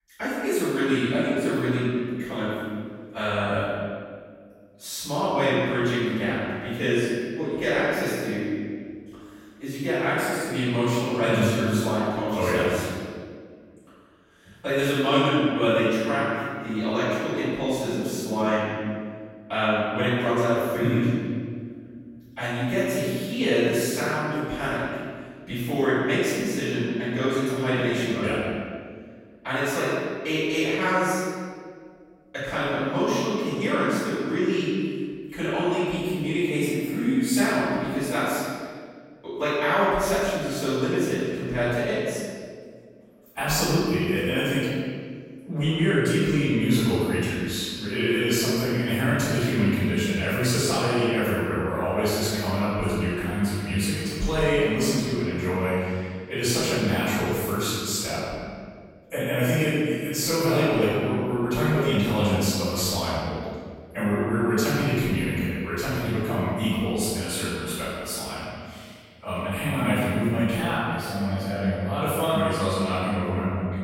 I think it's a really I think it's a really kind of uh, smart way of bridging the gap because what you get access to. Is you get access to the emotional register mm-hmm. of slime consciousness. Oh, yeah. Like there's a moment where they track the electrical impulses of slime um, when it runs out of food, mm-hmm. and you get to hear the sound of panic before it makes a decision and goes into hibernation mode. Yeah, and it's like it it has a kind of emotional coherence that really can only be communicated through sound because that's. Like our perceptions are so limited compared to its. Absolutely. And I think we, we are deeply musical creatures. It, it is something inherent to the human condition. Every society, everywhere, we're always just coming up with new kinds of music to play and listen to and enjoy. It is such a natural first step. And, and I think it, it's so valuable. Like we're, we're, we're talking about the intelligence of a slime mold and we're, we're, we're attempting to communicate it, we're attempting to become equals in a certain respect with slime. Um, and hang on, I have to move my cat because someone is having a lot of fun, but he's also knocking over my mic.